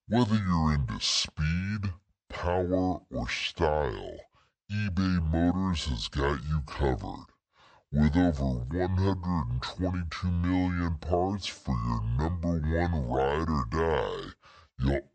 Whether you're into speed, power, or style, eBay Motors has got you covered. With over 122 million parts for your number one ride or die, you'll